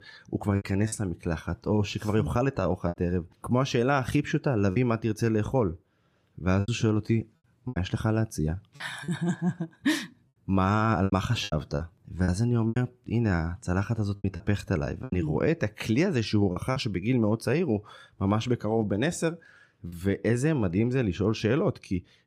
כבר ייכנס למקלחת או שכבר יאכל את הארוחת ערב כמו השאלה הכי פשוטה להביא מה תרצה לאכול. ואז הוא שואל אותי מה יש לך להציע מה על מה חשבת ואז אני אומר הנה הצלחת הזאת מתהפכת עליי ואני רואה את הכלי הזה שהוא רכש בגיל מאוד צעיר הוא ממש בקרוב בן 10. ואיזה מדהים זה לשאול שאלות כי